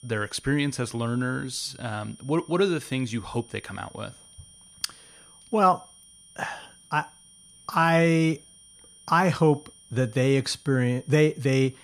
their experience as learners um, what what are the things you hope they come out with well i i i hope that they experience they they